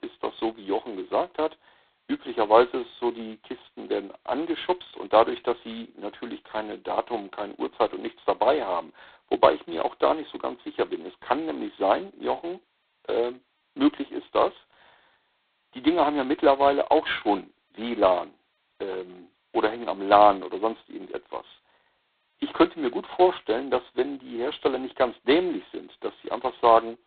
ist das so, wie Jochen gesagt hat. Üblicherweise ist es so die Kisten werden angeschubst und dadurch, dass sie natürlich keine Datum, keine Uhrzeit und nichts dabei haben, wobei ich mir auch da nicht so ganz sicher bin. Es kann nämlich sein, Jochen, möglich ist das. Die Dinger haben ja mittlerweile auch schon WLAN oder hängen am LAN oder sonst irgendetwas. Ich könnte mir gut vorstellen, dass wenn die Hersteller nicht ganz dämlich sind, dass sie einfach sagen,